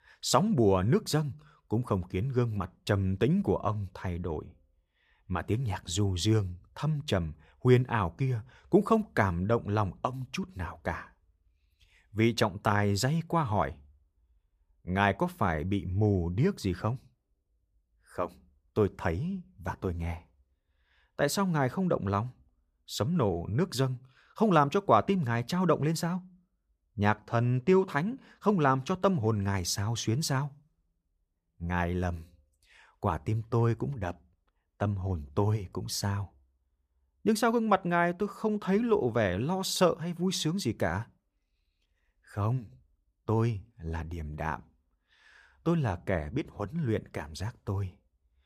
sóng bùa nước dâng cũng không khiến gương mặt trầm tĩnh của ông thay đổi, mà tiếng nhạc du dương thâm trầm huyền ảo kia cũng không cảm động lòng ông chút nào cả. Vị trọng tài dây qua hỏi: ngài có phải bị mù điếc gì không không tôi thấy và tôi nghe tại sao ngài không động lòng sấm nổ nước dâng không làm cho quả tim ngài trao động lên sao nhạc thần tiêu thánh không làm cho tâm hồn ngài sao xuyến sao ngài lầm quả tim tôi cũng đập tâm hồn tôi cũng sao nhưng sao gương mặt ngài tôi không thấy lộ vẻ lo sợ hay vui sướng gì cả không tôi là điềm đạm tôi là kẻ biết huấn luyện cảm giác tôi